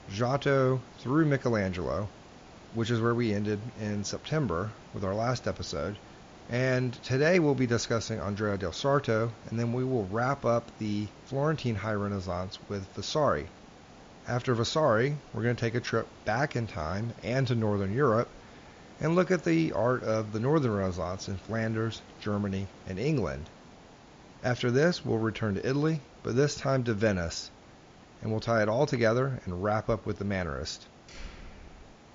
Giotto through Michelangelo, which is where we ended in September with our last episode. And today we'll be discussing Andrea del Sarto, and then we will wrap up the Florentine High Renaissance with Vasari. After Vasari, we're going to take a trip back in time and to Northern Europe and look at the art of the Northern Renaissance in Flanders, Germany, and England. After this, we'll return to Italy, but this time to Venice, and we'll tie it all together and wrap up with the Mannerist.